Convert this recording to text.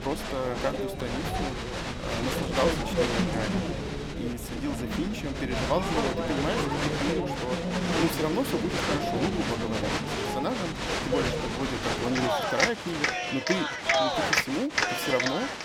просто каждую страницу наслаждался чтением реально и следил за Финчем, переживал за него. Ты понимаешь в таких книгах, что, ну, все равно все будет хорошо, ну, грубо говоря, там, с персонажем, тем более, что вроде как планируется вторая книга, но ты, вопреки всему, ты все равно